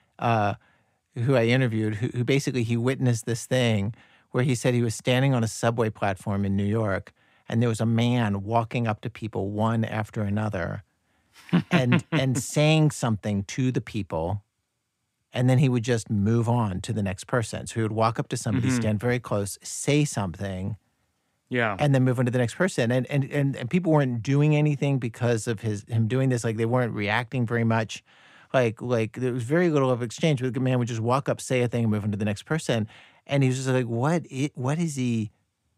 uh, who I interviewed, who, who basically he witnessed this thing, where he said he was standing on a subway platform in New York, and there was a man walking up to people one after another, and and saying something to the people. And then he would just move on to the next person. So he would walk up to somebody, mm-hmm. stand very close, say something, yeah. and then move on to the next person. And and, and and people weren't doing anything because of his him doing this, like they weren't reacting very much. Like like there was very little of exchange, but the man would just walk up, say a thing, and move on to the next person. And he was just like, What is, what is he